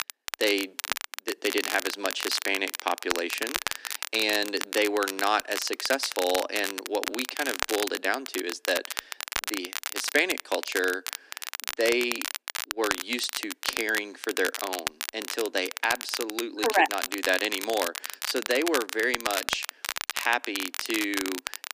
they they didn't have as much Hispanic population, and they were not as successful. And what we kind of boiled it down to is that the Hispanic culture, they were used to caring for their own until they absolutely Correct. could not do that anymore so they were very much happy to